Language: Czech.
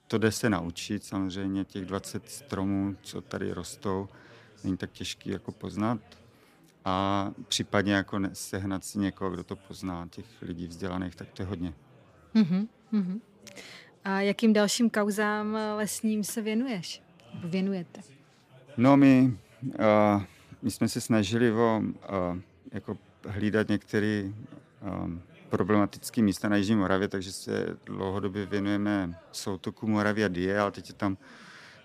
to jde se naučit, samozřejmě těch 20 stromů, co tady rostou, není tak těžký jako poznat a případně jako sehnat si někoho, kdo to pozná, těch lidí vzdělaných, tak to je hodně. Mm-hmm. A jakým dalším kauzám lesním se věnuješ? Věnujete? No my uh, my jsme se snažili o, uh, jako hlídat některé um, problematické místa na Jižní Moravě, takže se dlouhodobě věnujeme soutoku Moravě a Die, ale teď je tam